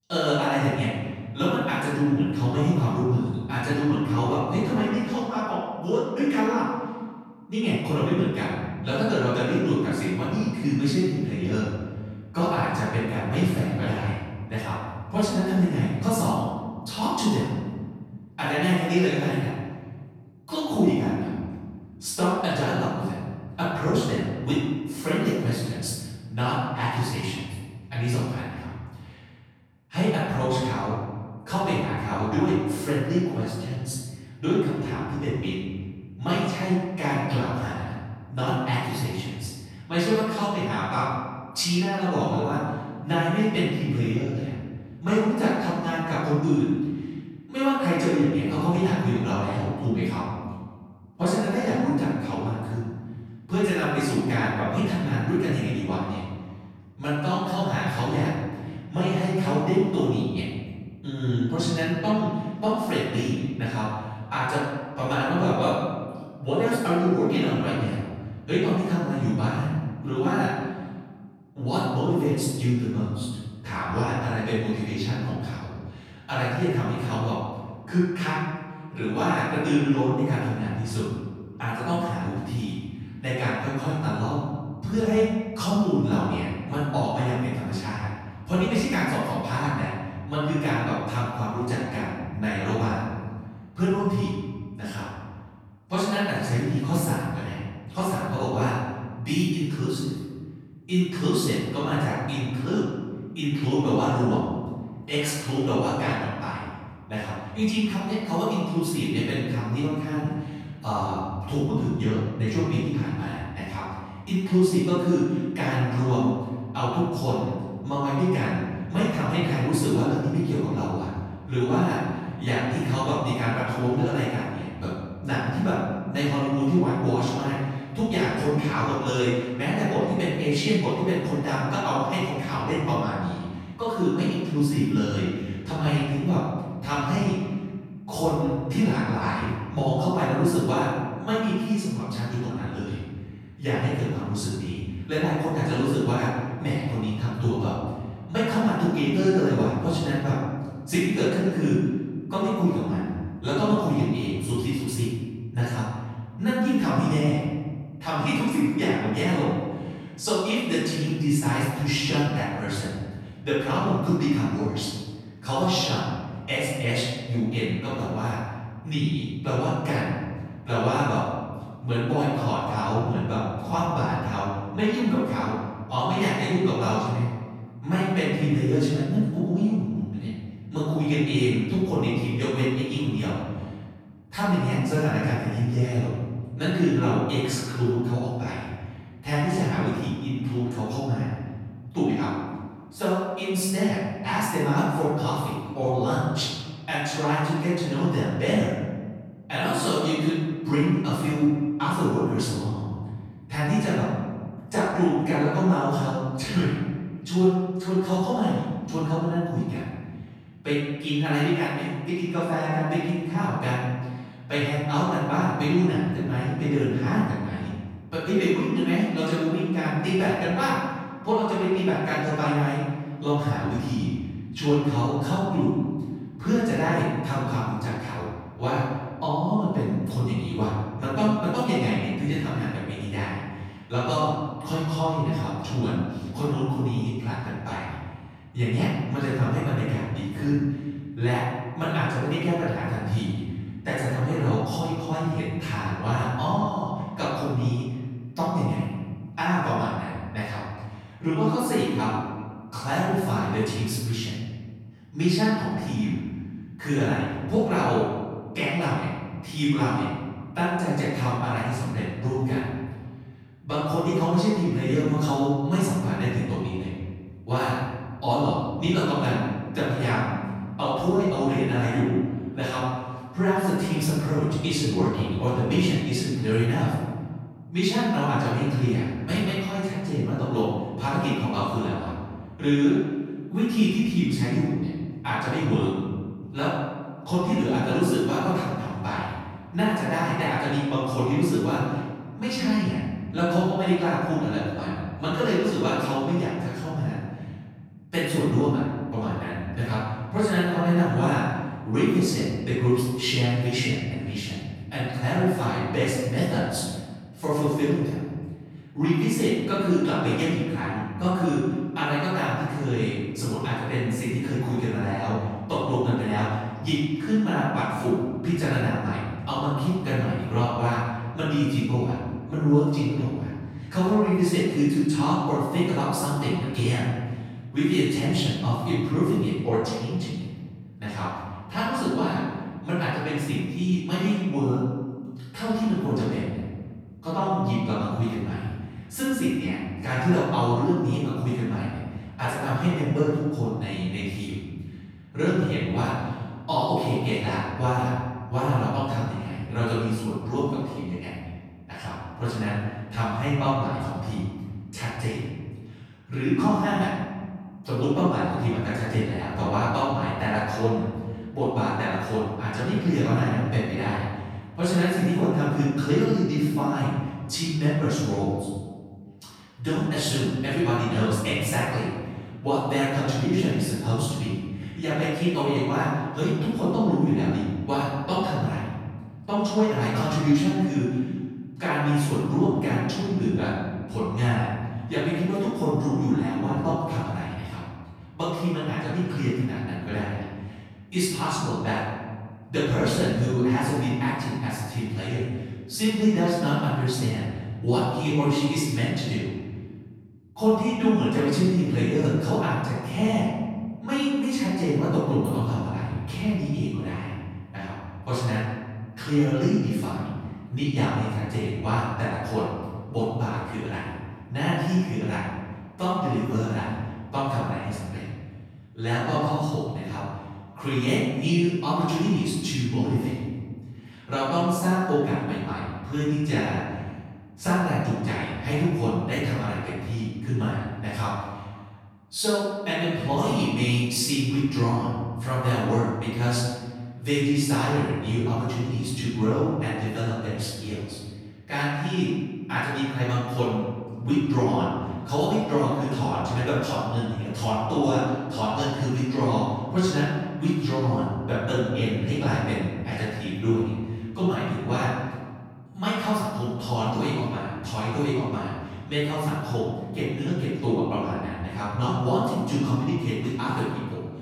เอออะไรอย่างเงี้ยแล้วมันอาจจะดูเหมือนเขาไม่ให้ความร่วมมืออาจจะดูเหมือนเขาแบบเฮ้ย hey, ทำไมไม่เข้ามาบ work ด้วยกันล่ะนี่ไงคนเราไม่เหมือนกันแล้วถ้าเกิดเราจะรีบด่วนตัดสินว่านี่คือไม่ใช่ทีมเพลเยอร์ก็อาจจะเป็นการไม่แฟร์ก็ได้นะเพราะฉะนั้นทำยังไงขออง้อ2 talk to them อาจจะง่ายแค่นี้เลยก็ได้นะก็ต้องคุยกัน,นครับ start a dialogue with them approach them with friendly questions not accusations อันนี้สำคัญนะครับให้ approach เขาเข้าไปหาเขาด้วย friendly questions ด้วยคำถามที่เป็นมิตรไม่ใช่การกล่าวหา not accusations ไม่ใช่ว่าเข้าไปหาปั๊บชี้หน้าแล้วบอกเลยว่านายไม่เป็นทีมเพลเยอร์เลยอะไม่รู้จักทํางานกับคนอื่นไม่ว่าใครเจออย่างเงี้ยเขาก็ไม่อยากคุยกับเราแล้วถูกไหมครับเพราะฉะนั้นถ้าอยากรู้จักเขามากขึ้นเพื่อจะนําไปสู่การแบบเฮ้ยทางานด้วยกันยังไงดีวะเนี่ยมันต้องเข้าหาเขาอย่างไม่ให้เขาเด้งตัวหนีอืมเพราะฉะนั้นต้องต้องเฟรนลี่นะครับอาจจะประมาณว่าแบบว่า what else are you working on right now เฮ้ยตอนนี้ทำอะไรอยู่บ้างหรือว่า What motivates you the most? ถามว่าอะไรเป็น motivation ของเขาอะไรที่จะทำให้เขาแบบคึกคักหรือว่ากระตือรือร้นในการทำงานที่สุดอาจจะต้องหาวิธีในการค่อยๆตะล่อมเพื่อให้ข้อมูลเหล่านี้มันออกมาอย่างเป็นธรรมชาติเพราะนี่ไม่ใช่การสอบสัมภาษณ์นะมันคือการแบบทำความรู้จักกันในระหว่างเพื่อนร่วมทีมนะครับเพราะฉะนั้นอาจจะใช้วิธีข้อ3ก็ได้ข้อ3เขาบอกว่า be inclusive inclusive ก็มาจาก include include แปลว,ว่ารวม exclude แปลว่าการออกไปนะครับจริงๆคำนี้คำว่า inclusive เนี่ยเป็นคำที่ค่อนข้างาถูกพูดถึงเยอะในช่วงปีที่ผ่านมานะครับ inclusive ก็คือการรวมเอาทุกคนมาไว้ด้วยกันไม่ทำให้ใครรู้สึกว่าเรื่องนี้ไม่เกี่ยวกับเราอะหรือว่าอย่างที่เขาแบบมีการประท้วงหรืออะไรกันเนี่ยแบบหนังที่แบบในฮอลลีวูดที่ไวท์วอชมากทุกอย่างคนขาวหมดเลยแม้แต่บทที่เป็นเอเชียนบทที่เป็นคนดําก็เอามาให้คนขาวเล่นประมาณนี้ก็คือไม่อินคลูซีฟเลยทําไมถึงแบบทาให้คนที่หลากหลายมองเข้าไปแล้วรู้สึกว่าไม่มีที่สําหรับฉันอยู่ตรงนั้นเลยอย่าให้เกิดความรู้สึกนี้หลายๆคนอาจจะรู้สึกว่าแม่คนนี้ทําตัวแบบไม่เข้ามาทูเกเตอร์กันเลยว่ะเพราะฉะนั้นแบบสิ่งที่เกิดขึ้นคือก็ไม่คุยกับมันแล้วก็มาคุยกันเองสุบซิบซุบซิบนะครับนั่นยิ่งทำให้แย่ทำให้ทุกสิ่งทุกอย่างมันแย่ลง so if the team decides to shun that person the problem could become worse เขาว่า shun s h u n ก็แปลว่าหนีแปลว่ากันแปลว่าแบบเหมือนบอยคอ t เขาเหมือนแบบความบาทเขาไม่ยุ่งกับเขาอ๋อไม่อยากจะยุ่งกับเราใช่ไหมไม่เป็นทีมเพลเยอร์ใช่ไหมงั้นกูก็ไม่ยุ่งกับมึงก็ไดมาคุยกันเองทุกคนในทีมยกเว้นไอ้นี่คนเดียวทําอย่างเงี้ยสถานการณ์จะยิ่งแย่ลงนั่นคือเราเอ็กซ์คลูดเขาออกไปแทนที่จะหาวิธีอินคลูดเขาเข้ามาถูกไหมครับ so instead ask them out for coffee or lunch and try to get to know them better and also you could bring a few other workers along แทนที่จะแบบจับกลุ่มกันแล้วก็เมาเขาใช่ไหมชวนชวนเขาเข้ามาดิชวนเขามานั่งคุยกันกินอะไรด you right? so, especie- ้วยกันไหมไปกินกาแฟกันไปกินข้าวกันไปแฮงเอาท์กันบ้างไปดูหนังกันไหมไปเดินห้างกันไหมเฮ้ยไปวิ่งกันไหมเราจะไปวิ่งกันตีแบดกันบ้าเพราะเราจะไปตีแบตกันเธอไปไหมลองหาวิธีชวนเขาเข้ากลุ่มเพื่อจะได้ทําความรู้จักเขาว่าอ๋อมันเป็นคนอย่างนี้ว่ะมันต้องมันต้องยังไงเนี่ยถึงจะทํางานกับไอ้นี่ได้แล้วก็ค่อยๆนะครับชวนคนนู้นคนนี้ผลัดกันไปอย่างเงี้ยมันจะทําให้บรรยากาศดีขึ้นและมันอาจจะไม่ได้แก้ปัญหาทันทีแต่จะทำให้เราค่อยๆเห็นทางว่าอ้อกับคนนี้ต้องยังไงอ่าประมาณนั้นนะครับหรือว่าขา้อ4ครับ Clarify the team's mission Mission ของทีมคืออะไรพวกเราแก๊งเราเนี่ยทีมเราเนี่ยตั้งใจจะทำอะไรให้สำเร็จร่วมกันบางคนที่เขาไม่ใช่ทีมเพลเยอร์เพราะเขาไม่สัมผัสได้ถึงตรงนี้เลยว่าอ๋อเหรอนี่เรากำลังจะพยายามถ้วยเอาเรียอะไรอยู่นะครับ perhaps the team's approach isn't working or the mission isn't clear enough มิชชั่นเราอาจจะไม่เคลียร์ไม่ไม่ค่อยชัดเจนว่าตกลงภารกิจของเราคืออะไรวะหรือวิธีที่ทีมใช้อยู่เนี่ยอาจจะไม่เวิร์กแล้วคนที่เหลืออาจจะรู้สึกว่าก็ทำทำไปน่าจะได้แต่อาจจะมีบางคนที่รู้สึกว่าไม่ใช่อ่ะแล้วเขาก็ไม่ได้กล้าพูดอะไรออกมามันก็เลยรู้สึกว่าเขาไม่อยากจะเข้ามาเป็นส่วนร่วมอะประมาณนั้นนะครับเพราะฉะนั้นเขาแนะนำว่า revisit the group's shared vision and mission and clarify best methods for fulfilling them revisit ก็คือกลับไปเยี่ยมอีกครั้งก็คืออะไรก็ตามที่เคยสมมติอาจจะเป็นสิ่งที่เคยคุยกันมาแล้วตกลงกันไปแล้วหยิบขึ้นมาปัดฝุ่นพิจารณาใหม่เอามาคิดกันใหม่อีกรอบว่ามันดีจริงป่าวะมันเว w ร์ k จริงหรือเปล่าวะคำว่า revisit คือ to talk or think about something again with the intention of improving it or changing it นะครับถ้ารู้สึกว่ามันอาจจะเป็นสิ่งที่ไม่ได้เวิร์ k เท่าที่มันควรจะเป็นเนี่ยก็ต้องหยิบกลับมาคุยกันใหม่ซึ่งสิ่งเนี้ยการที่เราเอาเรื่องนี้มาคุยกันใหม่เนี่ยอาจจะทำให้เมมเบอร์ทุกคนในในทีมเริ่มเห็นว่าอ๋อโอเคเก็็ตล้ว่าว่าเราต้องทำยังไงเราจะมีส่วนร่วมกับทีมยังไงนะครับเพราะฉะนั้นทำให้เป้าหมายของทีมชัดเจนหรือข้อห้าสมมติเป้าหมายของทีมอาจจะชัดเจนแล้วแต่ว่าเป้าหมายแต่ละคนบทบาทแต่ละคนอาจจะไม่เคลียร์ก็ได้นะเป็นไปได้เพราะฉะนั้นสิ่งที่ควรทำคือ clearly define team members' roles don't assume everybody knows exactly what their contribution is supposed to be อย่าไปคิดเอาเองว่าเฮ้ยทุกคนต้องรู้อยู่แล้วดิว่าต้องทำอะไรต้องช่วยอะไร contribution คือการมีส่วนร่วมการช่วยเหลือผลงานอย่าไปคิดว่าทุกคนรู้อยู่แล้วว่าต้องทำอะไรนะครับบางทีมันอาจจะไม่เคลียร์ขนาดนั้นก็ได้ It's possible that the person who hasn't been acting as a team player simply does not understand what he or she is meant to do คนที่ดูเหมือนจะไม่ใช่ทีมเพลเยอร์เขาอาจจะแค่ไม่ไม่ชัดเจนว่าตกลงเราต้องทำอะไรแค่นี้เองก็ได้นะครับเพราะฉะนั้น clearly define นิยามให้ชัดเจนว่าแต่ละคนบทบาทคืออะไรหน้าที่คืออะไรต้อง deliver อะไรต้องทำอะไรให้สำเร็จแล้วก็ข้อ6นะครับ Create new opportunities to motivate เราต้องสร้างโอกาสใหม่ๆเพื่อที่จะสร้างแรงจูงใจให้ทุกคนได้ทำอะไรเต็มที่ขึ้นมานะครับ So an employee may seem withdrawn from their work because they desire new opportunities to grow and develop their skills การที่อาจจะมีใครบางคน with-drawn เขาว่า withdraw คือถอนใช่ไหมแบบถอนเงินอย่างเงี้ยถอนตัวถอนเงินคือ withdraw เพราะฉะนั้น with-drawn แบบเติม N ให้กลายเป็น adjective ด้วยเนี่ยก็หมายถึงว่าไม่เข้าสังคมถอนตัวเองออกมาถอยตัวเองออกมาไม่เข้าสังคมเก็บเนื้อเก็บตัวประมาณนั้นนะครับ not wanting to communicate with other people